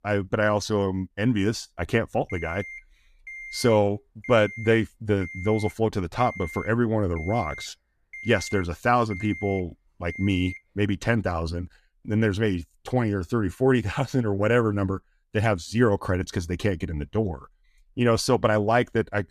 I, but I also am envious. I can't fault the guy. So, but they, the, those will float to the top. But for every one of the rocks, yes, there's a thousand people like me, maybe 10,000. Then there's maybe 20 or 30, 40,000 or whatever number that have zero credits because they can't get in the door. You know, so, but I like that. I